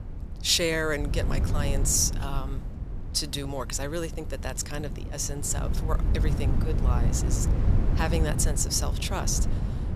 share and get my clients um to do more because i really think that that's kind of the essence of where everything good lies is having that sense of self-trust